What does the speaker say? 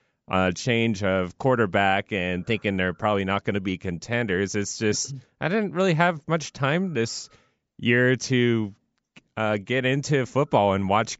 a change of quarterback and thinking they're probably not going to be contenders it's just i didn't really have much time this year to uh, get into football and watch